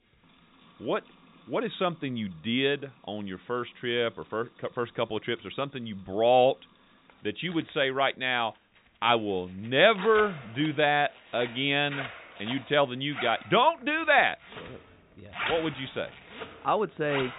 What, what is something you did on your first trip or first first couple of trips or something you brought that you would say right now I will never do that again? And you'd tell the new guy Don't do that. Yeah. What would you say? I would say